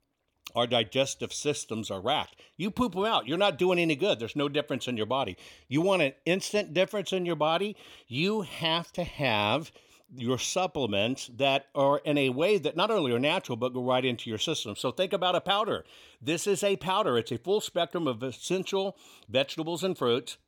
Our digestive systems are racked. You poop them out, you're not doing any good. There's no difference in your body. You want an instant difference in your body? You have to have your supplements that are in a way that not only are natural, but go right into your system. So think about a powder. This is a powder, it's a full spectrum of essential vegetables and fruits,